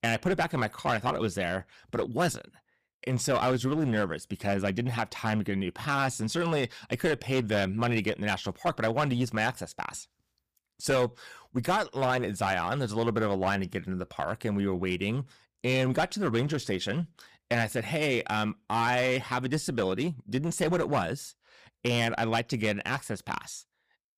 and I put it back in my car. And I thought it was there, but it wasn't. And so I was really nervous because I didn't have time to get a new pass, and certainly I could have paid the money to get in the national park, but I wanted to use my access pass so we got line at zion there's a little bit of a line to get into the park and we were waiting and we got to the ranger station and i said hey um, i have a disability didn't say what it was and i'd like to get an access pass